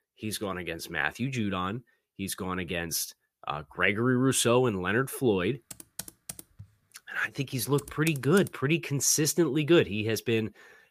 He's gone against Matthew Judon. He's gone against uh, Gregory Rousseau and Leonard Floyd. And I think he's looked pretty good, pretty consistently good. He has been